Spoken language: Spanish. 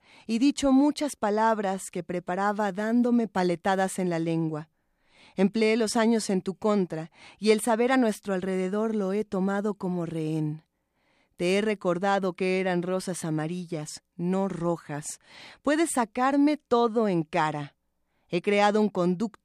y dicho muchas palabras que preparaba dándome paletadas en la lengua. Empleé los años en tu contra y el saber a nuestro alrededor lo he tomado como rehén. Te he recordado que eran rosas amarillas, no rojas. Puedes sacarme todo en cara. He creado un